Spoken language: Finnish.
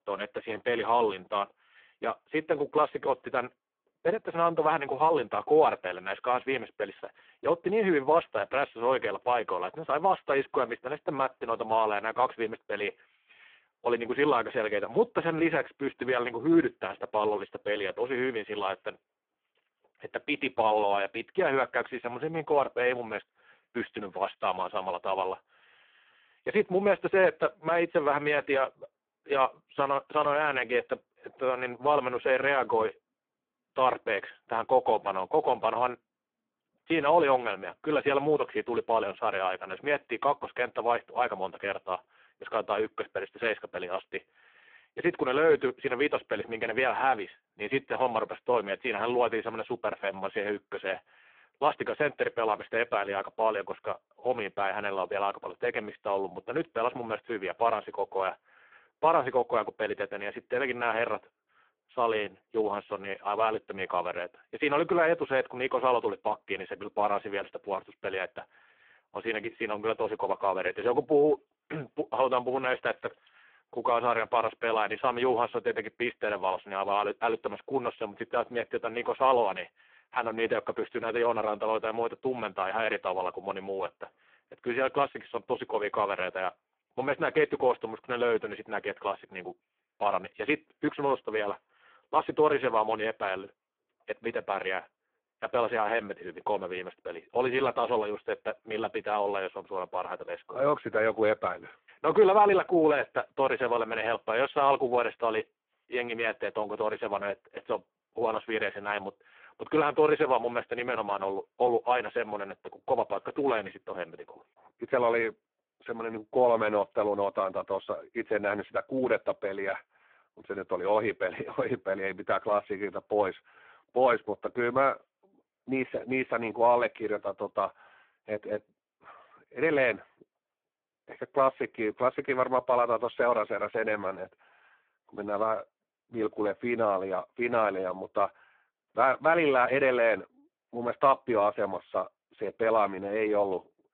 että siihen pelihallintaan. Ja sitten kun klassik otti tämän Periaatteessa antoi vähän niin kuin hallintaa KRPlle näissä kahdessa viimeisessä pelissä ja otti niin hyvin vastaan ja prässäsi oikeilla paikoilla, että ne sai vastaiskuja, mistä ne sitten mätti noita maaleja nämä kaksi viimeistä peliä oli niin kuin sillä aika selkeitä, mutta sen lisäksi pystyi vielä niin kuin hyödyttämään sitä pallollista peliä tosi hyvin sillä että, että piti palloa ja pitkiä hyökkäyksiä semmoisia, mihin KRP ei mun mielestä pystynyt vastaamaan samalla tavalla. Ja sitten mun mielestä se, että mä itse vähän mietin ja, ja sano, sanoin ääneenkin, että, että niin valmennus ei reagoi tarpeeksi tähän kokoonpanoon. Kokoonpanohan siinä oli ongelmia. Kyllä siellä muutoksia tuli paljon sarjaa aikana. Jos miettii, kakkoskenttä vaihtui aika monta kertaa, jos katsotaan ykköspelistä seiskapeli asti. Ja sitten kun ne löytyi siinä vitospelissä, minkä ne vielä hävis, niin sitten homma rupesi toimia. Et siinähän luotiin semmoinen superfemma siihen ykköseen. Lastika sentteri pelaamista epäili aika paljon, koska omiin päin hänellä on vielä aika paljon tekemistä ollut, mutta nyt pelasi mun mielestä hyviä ja paransi koko ajan, kun pelit eteni. Ja sitten tietenkin nämä herrat, Saliin Johansson, niin aivan älyttömiä kavereita. Ja siinä oli kyllä etu se, että kun Niko Salo tuli pakkiin, niin se kyllä paransi vielä sitä puolustuspeliä, että on siinäkin, siinä on kyllä tosi kova kaveri. jos joku puhuu, puh- halutaan puhua näistä, että kuka on sarjan paras pelaaja, niin Sami Johansson on tietenkin pisteiden valossa, niin aivan äly- älyttömässä kunnossa, mutta sitten miettiä jotain Niko Saloa, niin hän on niitä, jotka pystyy näitä Joona ja muita tummentaa ihan eri tavalla kuin moni muu. Että, että, että, kyllä siellä klassikissa on tosi kovia kavereita, ja mun mielestä nämä ketjukoostumus, kun ne löytyy, niin sitten näkee, että klassik niin kuin parani. Ja sitten yksi nosto vielä, Lassi Toriseva on moni epäily, että miten pärjää. Ja pelasi ihan hemmet hyvin kolme viimeistä peliä. Oli sillä tasolla just, että millä pitää olla, jos on Suomen parhaita veskoja. Ai onko sitä joku epäily? No kyllä välillä kuulee, että Torisevalle menee helppoa. Jossain alkuvuodesta oli jengi miettiä, että onko Toriseva, että, se on huono se näin. Mutta, mut kyllähän Toriseva on mun mielestä nimenomaan ollut, ollut aina semmoinen, että kun kova paikka tulee, niin sitten on hemmeti kuulu. oli semmoinen kolmen ottelun otanta tuossa. Itse en nähnyt sitä kuudetta peliä mutta se nyt oli ohipeli, ohipeli, ei mitään klassikilta pois, pois mutta kyllä mä niissä, niissä niin kuin allekirjoitan, että edelleen ehkä klassikki, klassikki varmaan palataan tuossa seuraavassa seura- seura- enemmän, että kun mennään vähän vilkulle finaalia, finaaleja, mutta välillä edelleen mun mielestä tappioasemassa se pelaaminen ei ollut,